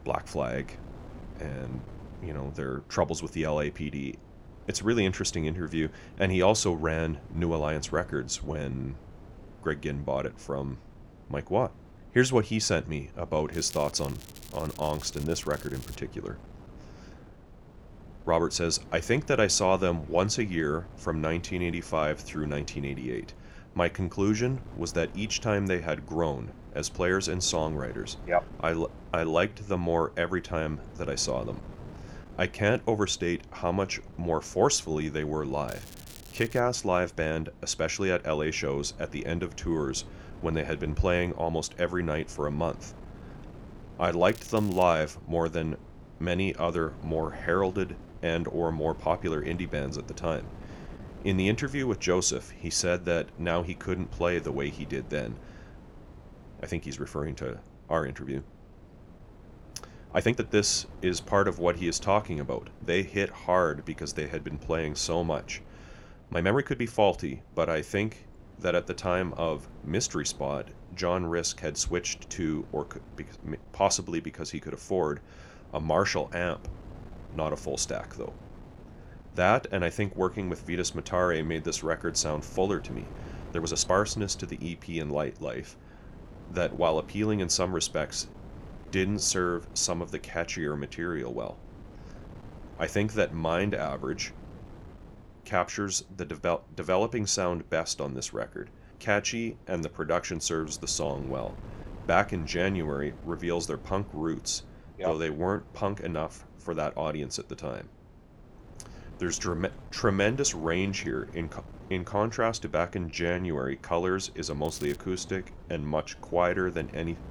black flag and you know, their troubles with the LAPD. It's a really interesting interview. And he also ran New Alliance Records when Greg Ginn bought it from Mike Watt. Here's what he sent me about his thoughts on, on angst and this record in particular. Robert says, I think that I saw them once a year from 1985 through 1988. My conclusion was that each time they had grown as players and songwriters, yep. I, l- I liked them more every time that I saw them i can't overstate how much more forcefully they were live kick ass live band especially at la shows at the end of tours when they had been playing almost every night for a month i liked them live more than many other more heralded and or more popular indie bands at the time in the interview with joseph he said that now he couldn't play the way he did then. i think he's referring to our interview. I think that this is part of what he is talking about. They hit hard because they had been playing so much. My memory could be faulty, but I think that at the time of Mystery Spot, John Risk had switched to, or could, possibly because he could afford, a Marshall amp. Not a full stack, though. That, and I think working with Vitas Matare made this record sound fuller to me. There was a sparseness to the EP in Light Life that, while appealing in some respects, didn't serve some of the catchier material well i think that mind average captures the devel- developing sound best on this record catchy and the production serves the song well back in january reveals their punk roots yep. though they weren't punk enough for that audience at the time there's treme- tremendous range here in co- in contrast to back in january colors is a mostly acoustic and much quieter than any